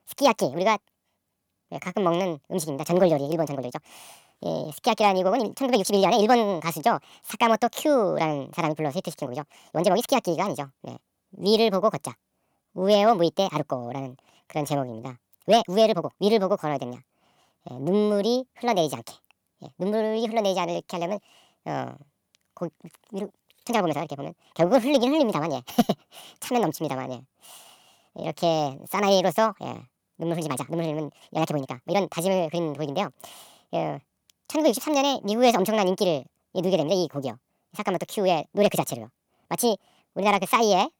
스키야키, 우리가 가끔 먹는 음식입니다. 전골요리, 일본 전골요리죠. 예, 스키야키라는 이 곡은 1961년에 일본 가수죠. 사카모토 큐라는 사람이 불러서 히트시킨 곡이죠. 원제목이 스키야키가 아니죠. 예, 위를 보고 걷자. 우에오 무이떼 아루꼬라는 그런 제목입니다. 왜 우에를 보고, 위를 보고 걸어야 되느냐. 예, 눈물이 흘러내리지 않게. 예, 눈물이 흘러내리지 않게 하려면 어... 고... 위로 천장을 보면서 요 이렇게 보면, 결국은 흘리긴 흘립니다만 예. 차면 넘칩니다만 예. 이렇게 사나이로서 예 눈물 흘리지 말자. 눈물 흘리면 연약해 보이니까. 뭐 이런 다짐을 그린 곡기인데요 그, 1963년에 미국에서 엄청난 인기를 누리게 됩니다. 이 곡이요. 사카마토 큐의 노래 그 자체로요. 마치 우리나라 그 사이에